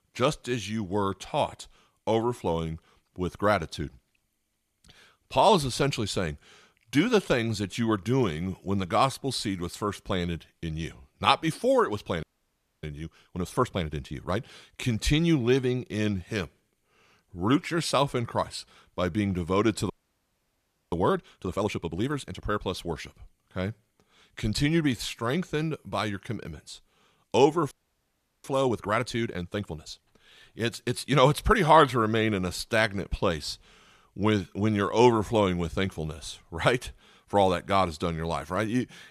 Just as you were taught, overflowing with gratitude. Paul is essentially saying, do the things that you were doing when the gospel seed was first planted in you. Not before it was planted in you, when it was first planted into you, right? Continue living in Him. Root yourself in Christ by being devoted to the Word, to the fellowship of believers, and to prayer plus worship, okay? Continue to be strengthened by your commitments, overflow with gratitude and thankfulness. It's, it's, you know, it's pretty hard to remain in a stagnant place with, when you're overflowing with thankfulness, right, for all that God has done in your life, right? You,